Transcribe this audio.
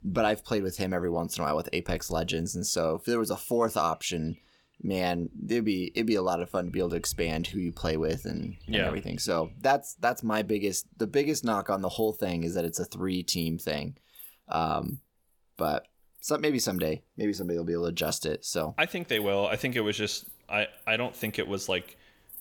but i've played with him every once in a while with apex legends and so if there was a fourth option man it would be it'd be a lot of fun to be able to expand who you play with and, and yeah. everything so that's that's my biggest the biggest knock on the whole thing is that it's a three team thing um but so some, maybe someday maybe somebody will be able to adjust it so i think they will i think it was just i i don't think it was like